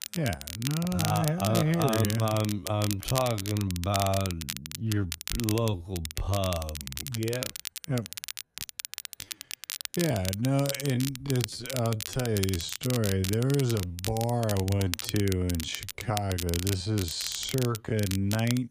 Yeah, no, no I, I hear you. I'm, I'm, I'm talking about your local pub. Yep, yep. Yeah, no, and it's, I'll tell you a story. There was a bar I went to in Chicago. This is circa